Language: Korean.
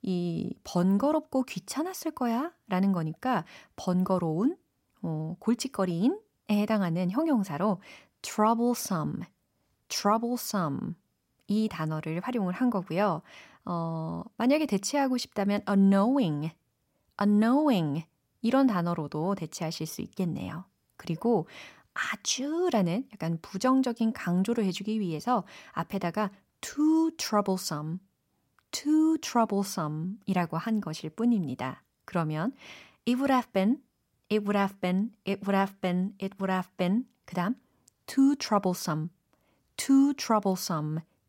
이 번거롭고 귀찮았을 거야. 라는 거니까 번거로운, 어, 골칫거리인에 해당하는 형용사로 troublesome. troublesome. 이 단어를 활용을 한 거고요. 어, 만약에 대체하고 싶다면 a knowing, a knowing 이런 단어로도 대체하실 수 있겠네요. 그리고 아주라는 약간 부정적인 강조를 해 주기 위해서 앞에다가 too troublesome, too troublesome이라고 한 것일 뿐입니다. 그러면 it would, been, it, would been, it would have been, it would have been, it would have been, it would have been 그다음 too troublesome, too troublesome